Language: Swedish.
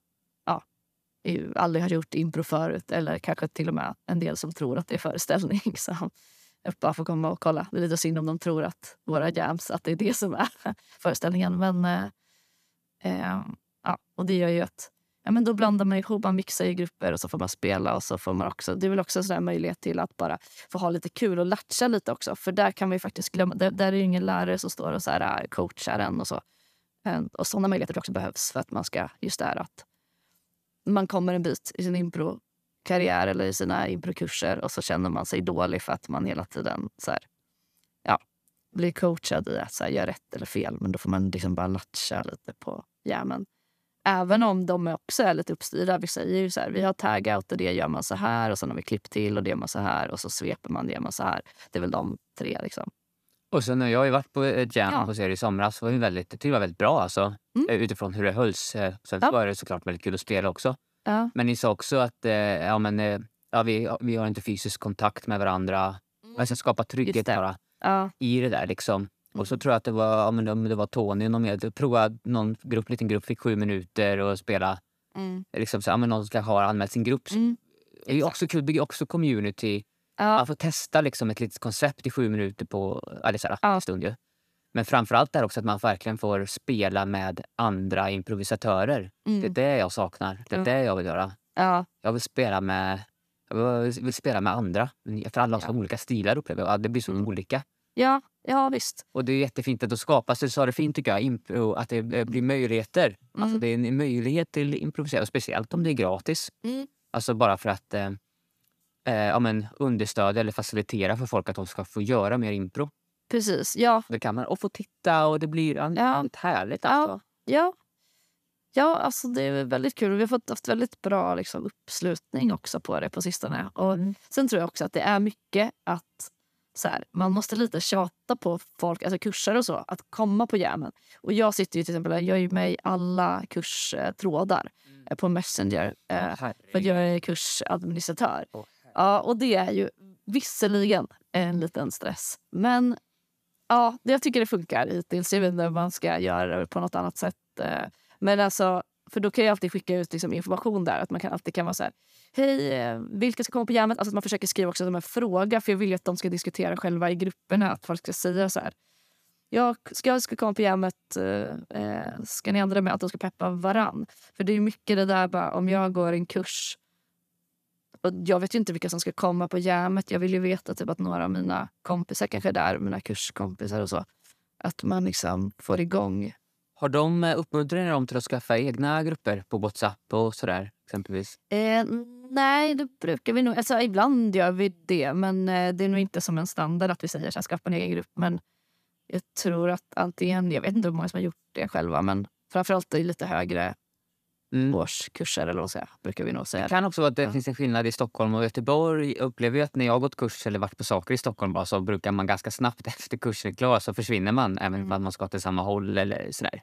ja, aldrig har gjort impro förut eller kanske till och med en del som tror att det är föreställning. Så jag bara får komma bara Det är lite synd om de tror att våra jams att det är det som är föreställningen. Men, ja, och det gör ju att... Ja, men då blandar man ihop. Man mixar i grupper och så får man spela. och så får man också, Det är väl också en möjlighet till att bara få ha lite kul och latcha lite. också. För Där, kan man ju faktiskt glömma, där, där är det ju ingen lärare som står och så coachar en. och Såna och möjligheter tror jag också behövs. För att man, ska just man kommer en bit i sin karriär eller i sina kurser och så känner man sig dålig för att man hela tiden så här, ja, blir coachad i att göra rätt eller fel. Men då får man liksom bara latcha lite på jamen. Även om de också är lite uppstyrda. Vi säger så här, vi har out och det gör man så här. och sen har vi klippt till. och det sveper man, så här, och så man, det gör man så här. Det är väl de tre. Liksom. Och sen när Jag varit på ett jam ja. hos er i somras. Så var det, väldigt, det var väldigt bra, alltså, mm. utifrån hur det hölls. Sen ja. så var det såklart väldigt kul att spela också. Ja. Men ni sa också att ja, men, ja, vi, vi har inte har fysisk kontakt med varandra. Men skapa trygghet ja. i det där. liksom. Mm. Och så tror jag att det var, om det var Tony. Nån liten grupp fick sju minuter att spela. Nån har anmält sin grupp. Mm. Det är ju också kul, det bygger också community. Man ja. ja, får testa liksom ett litet koncept i sju minuter, på en ja. stund. Men framförallt det också att man verkligen får spela med andra improvisatörer. Mm. Det är det jag saknar, det är det jag vill göra. Ja. Jag vill spela med, jag vill, vill spela med andra. För alla har ja. olika stilar, upplever. Ja, det blir så mm. olika. Ja. Ja, visst. Och Det är jättefint att det skapas. Det, så är det, fint, tycker jag, impro- att det blir möjligheter. Mm. Alltså, det är en möjlighet till improvisera. Och speciellt om det är gratis. Mm. Alltså Bara för att eh, eh, ja, men, understöd eller facilitera för folk att de ska få göra mer impro. Precis, ja. Det kan man Och få titta och det blir an- ja. An- härligt. Ja. Ja. ja, alltså det är väldigt kul. Vi har fått haft väldigt bra liksom, uppslutning också på det på sistone. Och sen tror jag också att det är mycket att... Så här, man måste lite tjata på folk, alltså kurser och så, att komma på jämen. Och Jag, sitter ju till exempel, jag är ju med alla kurstrådar på Messenger. Mm. För att Jag är kursadministratör. Oh, ja, och det är ju visserligen en liten stress, men ja, jag tycker det funkar hittills. Jag vet inte vad man ska göra det på något annat sätt. Men alltså, för då kan jag alltid skicka ut liksom information där att man kan alltid kan vara så här hej vilka ska komma på djämmet alltså att man försöker skriva också de här frågorna- för jag vill ju att de ska diskutera själva i grupperna att folk ska säga så här ja, ska jag ska komma på djämmet ska ni ändra med att de ska peppa varann för det är ju mycket det där bara om jag går en kurs och jag vet ju inte vilka som ska komma på djämmet jag vill ju veta typ, att några av mina kompisar kanske där mina kurskompisar och så att man liksom får igång har de uppmutrat om till att skaffa egna grupper på WhatsApp och sådär exempelvis? Eh, nej, det brukar vi nog. Alltså, ibland gör vi det, men det är nog inte som en standard att vi säger så att skapa en egen grupp. Men jag tror att antingen jag vet inte om många som har gjort det själva, men framförallt det är i lite högre. Mm. årskurser eller vad vi säga. Det kan också vara att det ja. finns en skillnad i Stockholm och Göteborg. Jag upplevde att när jag har gått kurs eller varit på saker i Stockholm bara, så brukar man ganska snabbt efter kursen klar så försvinner man. Mm. Även om man ska till samma håll eller ja, det